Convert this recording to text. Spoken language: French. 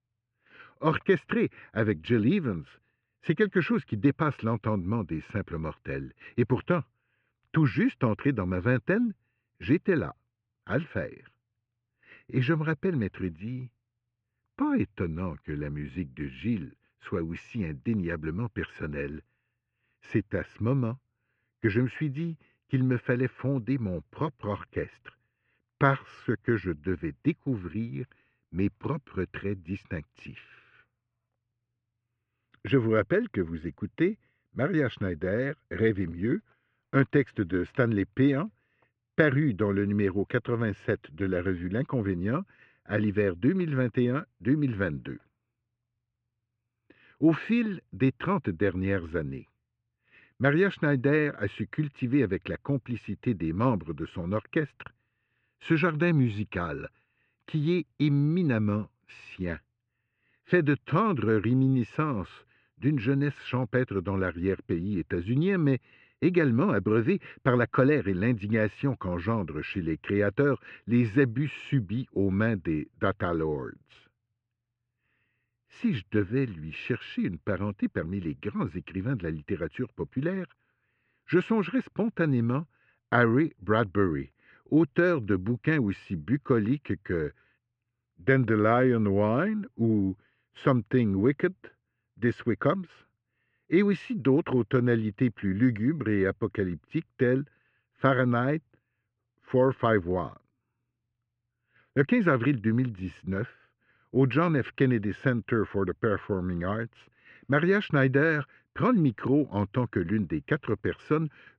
Orchestrer avec Jill Evans, c'est quelque chose qui dépasse l'entendement des simples mortels, et pourtant, tout juste entré dans ma vingtaine, j'étais là, à le faire. Et je me rappelle m'être dit. Pas étonnant que la musique de Jill soit aussi indéniablement personnelle. C'est à ce moment que je me suis dit qu'il me fallait fonder mon propre orchestre, parce que je devais découvrir mes propres traits distinctifs. Je vous rappelle que vous écoutez « Maria Schneider, rêvez mieux », un texte de Stanley Péan, paru dans le numéro 87 de la revue L'Inconvénient, à l'hiver 2021-2022. Au fil des trente dernières années, Maria Schneider a su cultiver avec la complicité des membres de son orchestre ce jardin musical, qui est éminemment sien, fait de tendres réminiscences d'une jeunesse champêtre dans l'arrière-pays états-unien, mais également abreuvé par la colère et l'indignation qu'engendrent chez les créateurs les abus subis aux mains des Data Lords. Si je devais lui chercher une parenté parmi les grands écrivains de la littérature populaire, je songerais spontanément à Ray Bradbury auteur de bouquins aussi bucoliques que Dandelion Wine ou Something Wicked This Way Comes et aussi d'autres aux tonalités plus lugubres et apocalyptiques telles Fahrenheit 451. Le 15 avril 2019, au John F Kennedy Center for the Performing Arts, Maria Schneider prend le micro en tant que l'une des quatre personnes